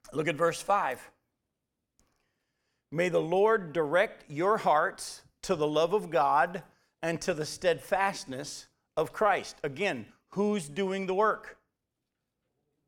Look at verse 5. May the Lord direct your hearts to the love of God and to the steadfastness of christ again who's doing the work